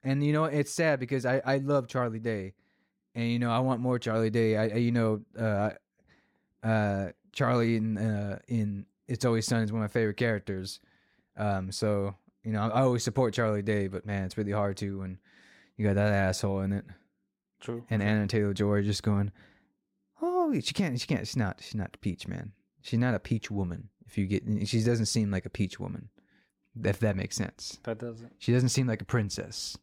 and you know it's sad because I—I I love Charlie Day, and you know I want more Charlie Day. I, I you know, uh uh Charlie in uh in. It's always sunny, one of my favorite characters. Um, so, you know, I, I always support Charlie Day, but man, it's really hard to when you got that asshole in it. True. And mm-hmm. Anna and Taylor Joy are just going, oh, she can't, she can't, she's not, she's not a Peach, man. She's not a Peach woman. If you get, she doesn't seem like a Peach woman, if that makes sense. That doesn't. She doesn't seem like a princess.